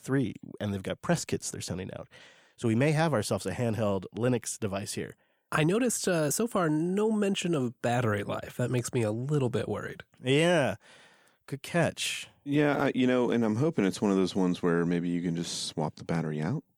they've got press kits they're sending out so we may have ourselves a handheld linux device here i noticed uh, so far no mention of battery life that makes me a little bit worried yeah could catch yeah I, you know and i'm hoping it's one of those ones where maybe you can just swap the battery out